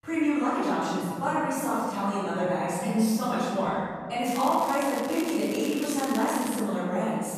premium luggage options, buttery soft Italian leather bags, and so much more. And is all priced at 50 to 80% less than similar brands.